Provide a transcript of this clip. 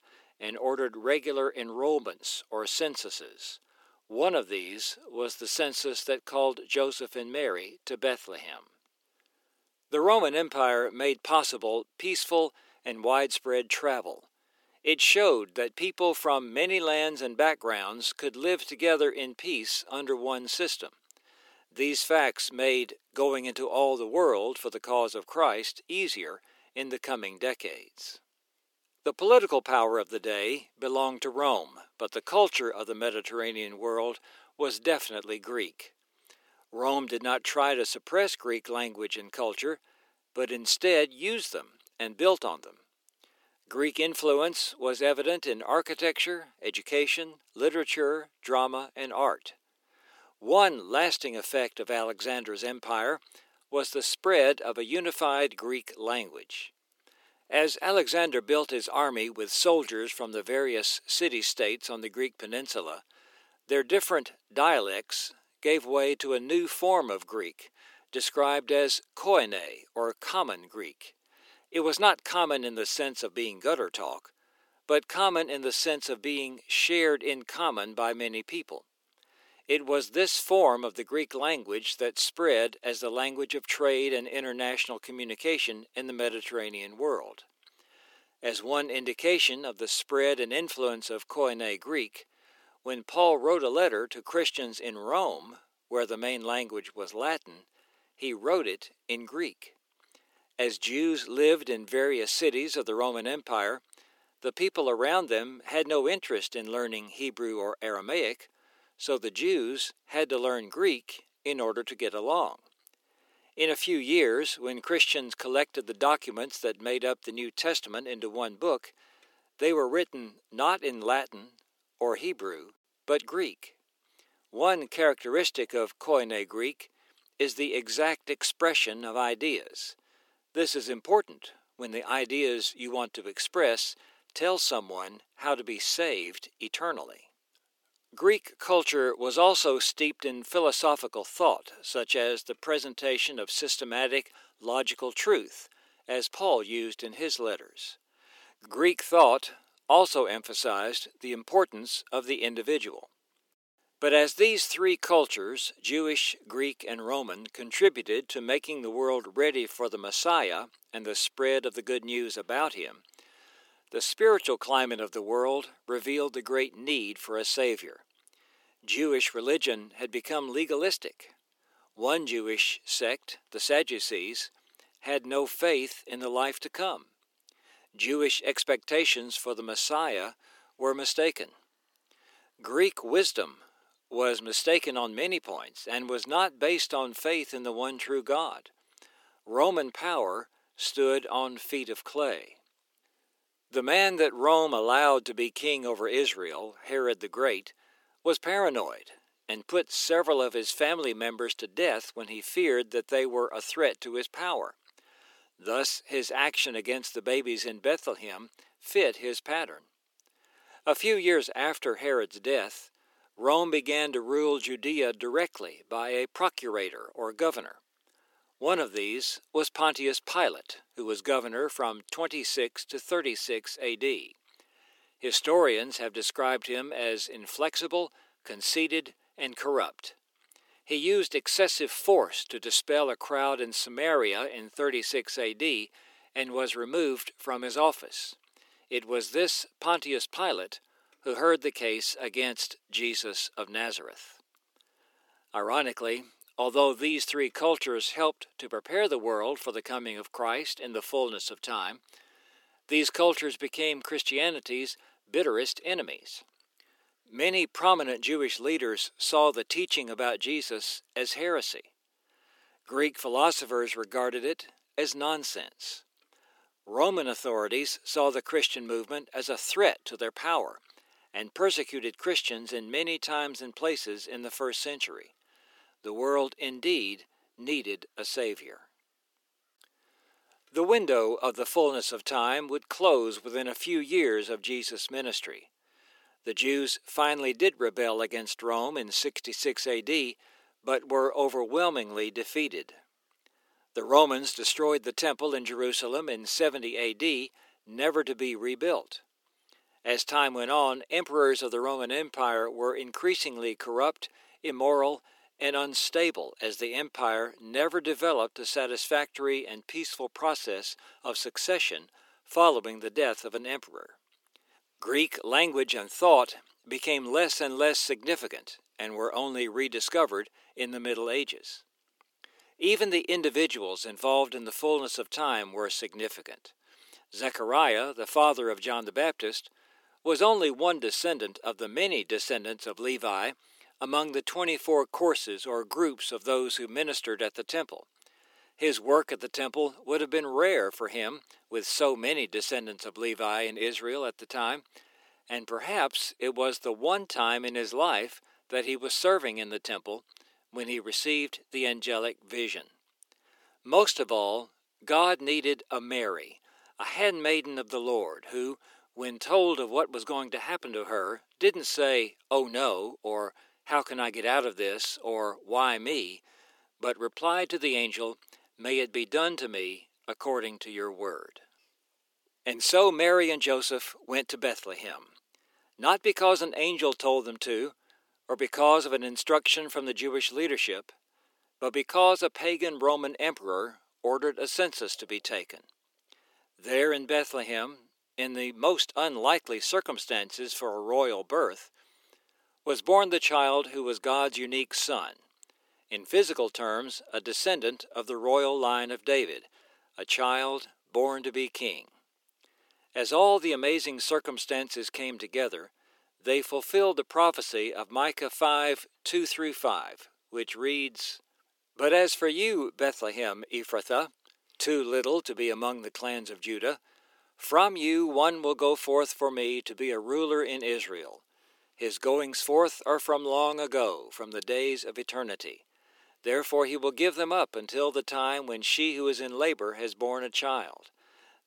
and ordered regular enrollments, or censuses; one of these was the census that called Joseph and Mary to Bethlehem. The Roman Empire made possible peaceful and widespread travel. It showed that people from many lands and backgrounds could live together in peace under one system. These facts made going into all the world for the cause of Christ easier. In the coming decades, the political power of the day belonged to Rome, but the culture of the Mediterranean world was definitely Greek. Rome did not try to suppress Greek language and culture, but instead used them and built on them. Greek influence was evident in architecture, education, literature, drama, and art. One lasting effect of Alexander's empire. Was the spread of a unified Greek language. As Alexander built his army with soldiers from the various city states on the Greek peninsula, their different dialects gave way to a new form of Greek, described as koine, or common Greek. It was not common in the sense of being gutter talk, but common in the sense of being shared in common by many people. It was this form of the Greek language that spread as the language of trade and international communication in the Mediterranean world. As one indication of the spread and influence of Koine Greek, when Paul wrote a letter to Christians in Rome, where the main language was Latin, he wrote it in Greek. As Jews lived in various cities of the Roman Empire, the people around them had no interest in learning Hebrew or Aramaic. So the Jews had to learn Greek in order to get along. In a few years, when Christians collected the documents that made up the New Testament into one book, they were written not in Latin or Hebrew, but Greek. One characteristic of Koine Greek is the exact expression of ideas. This is important when the ideas you want to express tell someone how to be saved eternally. Greek culture was also steeped in philosophical thought, such as the presentation of systematic, logical truth, as Paul used in his letters. Greek thought also emphasized the importance of the individual. But as these three cultures, Jewish, Greek, and Roman, contributed to making the world ready for the Messiah and the spread of the good news about him, the spiritual climate of the world revealed the great need for a Savior. Jewish religion had become legalistic. One Jewish sect, the Sadducees, had no faith in the life to come. Jewish expectations for the Messiah were mistaken. Greek wisdom was mistaken on many points and was not based on faith in the one true God. Roman power stood on feet of clay. The man that Rome allowed to be king over Israel, Herod the Great, was paranoid and put several of his family members to death when he feared that they were a threat to his power. Thus, his action against the babies in Bethlehem fit his pattern. A few years after Herod's death, Rome began to rule Judea directly by a procurator or governor. One of these was Pontius Pilate, who was governor from 26 to 36 A.D. Historians have described him as inflexible, conceited, and corrupt. He used excessive force to dispel a crowd in Samaria in 36 A.D. and was removed from his office. It was this Pontius Pilate who heard the case against Jesus of Nazareth. Ironically, although these three cultures helped to prepare the world for the coming of Christ in the fullness of time, these cultures became Christianities Bitterest enemies. Many prominent Jewish leaders saw the teaching about Jesus as heresy. Greek philosophers regarded it as nonsense. Roman authorities saw the Christian movement as a threat to their power and persecuted Christians in many times and places in the first century. The world indeed needed a Savior. The window of the fullness of time would close within a few years of Jesus' ministry. The Jews finally did rebel against Rome in 66 AD, but were overwhelmingly defeated. The Romans destroyed the Temple in Jerusalem in 70 AD, never to be rebuilt. As time went on, emperors of the Roman Empire were increasingly corrupt, immoral, and unstable as the empire never developed a satisfactory and peaceful process of succession following the death of an emperor. Greek language and thought became less and less significant and were only rediscovered in the Middle Ages. Even the individuals involved in the fullness of time were significant. Zechariah, the father of John the Baptist, was only one descendant of the many descendants of Levi. Among the twenty four courses or groups of those who ministered at the Temple. His work at the Temple would have been rare for him with so many descendants of Levi in Israel at the time, and perhaps it was the one time in his life that he was serving in the Temple when he received the angelic vision. Most of all, God needed a Mary, a handmaiden of the Lord, who, when told of what was going to happen to her, didn't say, Oh no, or how can I get out of this, or why me? But replied to the angel, May it be done to me according to your word. And so Mary and Joseph went to Bethlehem, not because an angel told them to, or because of an instruction from the Jewish leadership, but because a pagan Roman emperor ordered a census to be taken. There in Bethlehem, in the most unlikely circumstances for a royal birth, was born the child who was God's unique son, in physical terms, a descendant of the royal line of David, a child born to be king. As all the amazing circumstances came together, they fulfilled the prophecy of Micah 5 2 through 5, which reads But as for you, Bethlehem Ephrathah, too little to be among the clans of Judah, from you one will go forth for me to be a ruler in Israel. His goings forth are from long ago, from the days of eternity. Therefore he will give them up until the time when she who is in labor has borne a child.